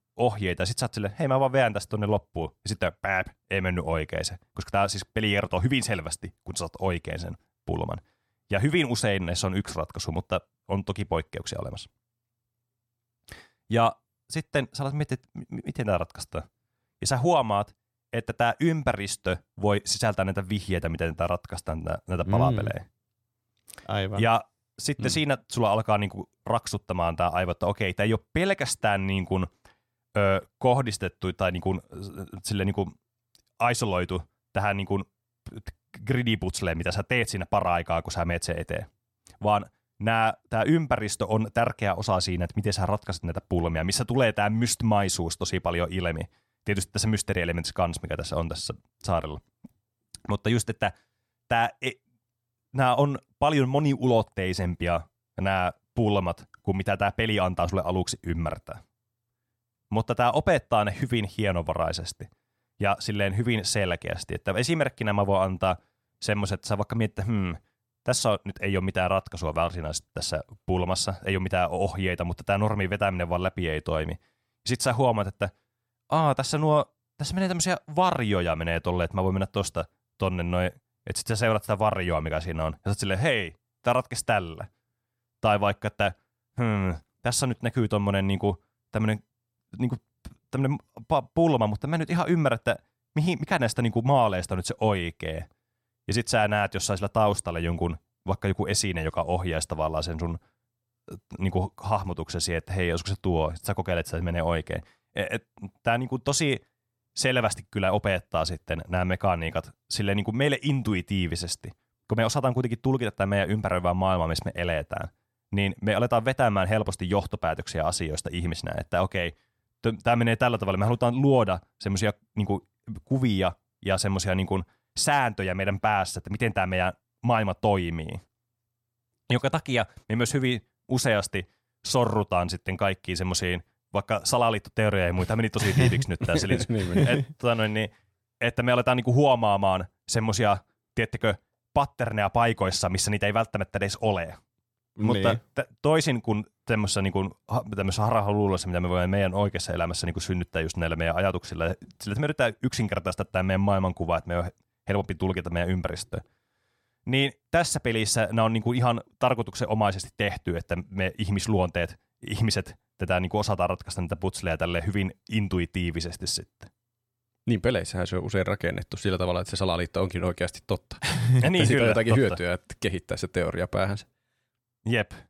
ohjeita, sitten sä hei mä vaan veän tästä tonne loppuun, ja sitten ei mennyt oikein se. Koska tämä siis peli kertoo hyvin selvästi, kun sä saat oikein sen pulman. Ja hyvin usein se on yksi ratkaisu, mutta on toki poikkeuksia olemassa. Ja sitten sä alat että et, m- m- miten tämä ratkaistaan. Ja sä huomaat, että tämä ympäristö voi sisältää näitä vihjeitä, miten tämä ratkaistaan näitä palapelejä. Mm. Aivan. Ja, sitten hmm. siinä sulla alkaa niinku raksuttamaan tämä aivotta, että okei, tämä ei ole pelkästään niinku, ö, kohdistettu tai niinku, sille niinku isoloitu tähän niinku gridiputseleen, mitä sä teet siinä para-aikaa, kun sä meet sen eteen. Vaan tämä ympäristö on tärkeä osa siinä, että miten sä ratkaiset näitä pulmia, missä tulee tämä mystmaisuus tosi paljon ilmi. Tietysti tässä mysteerielementissä kanssa, mikä tässä on tässä saarella. Mutta just, että tämä... E- nämä on paljon moniulotteisempia nämä pulmat kuin mitä tämä peli antaa sulle aluksi ymmärtää. Mutta tämä opettaa ne hyvin hienovaraisesti ja silleen hyvin selkeästi. Että esimerkkinä mä voin antaa semmoiset, että sä vaikka miettiä, hmm, tässä on, nyt ei ole mitään ratkaisua varsinaisesti tässä pulmassa, ei ole mitään ohjeita, mutta tämä normi vetäminen vaan läpi ei toimi. Sitten sä huomaat, että Aa, tässä, nuo, tässä menee tämmöisiä varjoja, menee tolle, että mä voin mennä tuosta tonne noin että sitten sä seurat sitä varjoa, mikä siinä on, ja sä sille hei, tää ratkesi tällä. Tai vaikka, että hmm, tässä nyt näkyy tommonen niinku, tämmönen, niinku, tämmönen pulma, mutta mä en nyt ihan ymmärrä, että mihin, mikä näistä niinku maaleista on nyt se oikee. Ja sit sä näet jossain sillä taustalla jonkun, vaikka joku esine, joka ohjaa tavallaan sen sun niinku, hahmotuksesi, että hei, joskus se tuo, sit sä kokeilet, että se menee oikein. Tämä niinku tosi selvästi kyllä opettaa sitten nämä mekaniikat niin meille intuitiivisesti, kun me osataan kuitenkin tulkita tämä meidän ympäröivää maailmaa, missä me eletään, niin me aletaan vetämään helposti johtopäätöksiä asioista ihmisinä, että okei, okay, tämä menee tällä tavalla, me halutaan luoda semmoisia niin kuvia ja semmoisia niin sääntöjä meidän päässä, että miten tämä meidän maailma toimii, joka takia me myös hyvin useasti sorrutaan sitten kaikkiin semmoisiin vaikka salaliittoteoria ei muuta, meni tosi tiiviksi nyt tämä selitys, et, tota, niin, että me aletaan niin kuin, huomaamaan semmoisia, tiettäkö, patterneja paikoissa, missä niitä ei välttämättä edes ole. Mm. Mutta t- toisin kun niin kuin ha- tämmöisessä, niinku, mitä me voimme meidän oikeassa elämässä niin kuin synnyttää just näillä meidän ajatuksilla, sillä että me yritetään yksinkertaistaa tämä meidän maailmankuva, että me on helpompi tulkita meidän ympäristöä. Niin tässä pelissä nämä on niin kuin ihan tarkoituksenomaisesti tehty, että me ihmisluonteet, ihmiset tätä niin osata ratkaista niitä putseleja tälle hyvin intuitiivisesti sitten. Niin, peleissähän se on usein rakennettu sillä tavalla, että se salaliitto onkin oikeasti totta. ja niin, kyllä, on jotakin totta. hyötyä, että kehittää se teoria päähänsä. Jep,